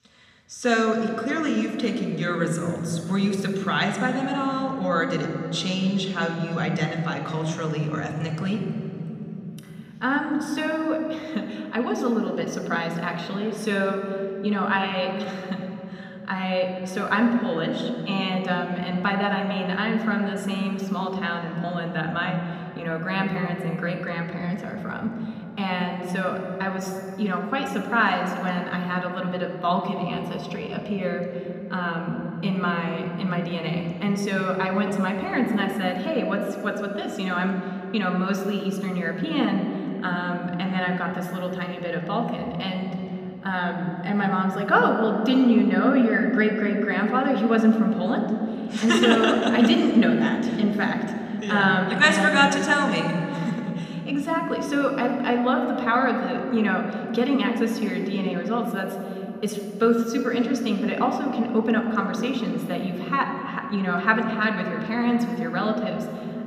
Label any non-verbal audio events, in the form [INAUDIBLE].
so clearly you've taken your results were you surprised by them at all or did it change how you identify culturally or ethnically um so [LAUGHS] I was a little bit surprised actually. So, you know, I [LAUGHS] I so I'm Polish and um and by that I mean I'm from the same small town in Poland that my, you know, grandparents and great-grandparents are from. And so I was, you know, quite surprised when I had a little bit of Balkan ancestry appear. Um in my in my dna and so i went to my parents and i said hey what's what's with this you know i'm you know mostly eastern european um, and then i've got this little tiny bit of balkan and um and my mom's like oh well didn't you know your great great grandfather he wasn't from poland and so [LAUGHS] i didn't know that in fact yeah. um, you guys and... forgot to tell me [LAUGHS] exactly so i i love the power of the you know getting access to your dna results so that's it's both super interesting but it also can open up conversations that you've had ha- you know haven't had with your parents with your relatives